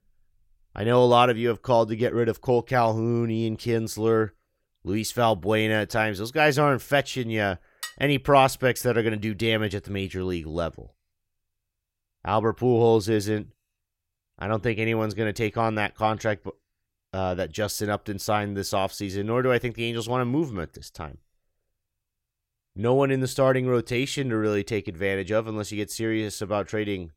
I know a lot of you have called to get rid of Cole Calhoun, Ian Kinsler, Luis Valbuena. At times, those guys aren't fetching you any prospects that are going to do damage at the major league level. Albert Pujols isn't. I don't think anyone's going to take on that contract, but. Uh, that Justin Upton signed this offseason, nor do I think the Angels want to move him at this time. No one in the starting rotation to really take advantage of unless you get serious about trading